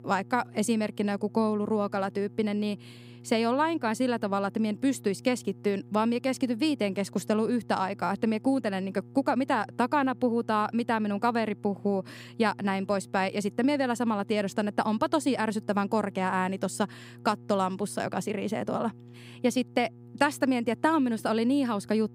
vaikka esimerkkinä joku kouluruokala tyyppinen, niin se ei ole lainkaan sillä tavalla, että mien pystyis keskittyyn, vaan mä keskityn viiteen keskusteluun yhtä aikaa. Että mä kuuntelen, niin kuka, mitä takana puhutaan, mitä minun kaveri puhuu ja näin poispäin. Ja sitten mä vielä samalla tiedostan, että onpa tosi ärsyttävän korkea ääni tuossa Kattolampussa, joka sirisee tuolla. Ja sitten tästä mietin, että tämä on minusta oli niin hauska